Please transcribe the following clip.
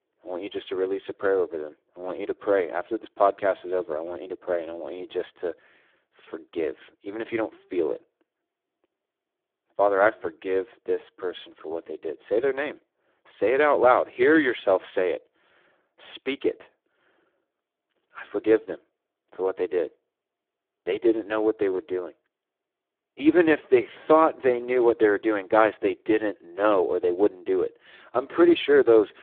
I want you just to release a prayer over them. I want you to pray. After this podcast is over, I want you to pray and I want you just to forgive, even if you don't feel it. Father, I forgive this person for what they did. Say their name, say it out loud. Hear yourself say it, speak it. I forgive them for what they did. They didn't know what they were doing. Even if they thought they knew what they were doing, guys, they didn't know or they wouldn't do it. I'm pretty sure those